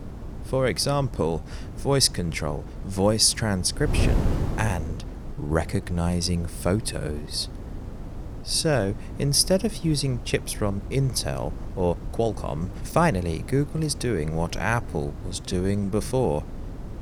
For example, voice control, voice transcription and recognizing photos. So, instead of using chips from Intel or Qualcomm, finally Google is doing what Apple was doing before,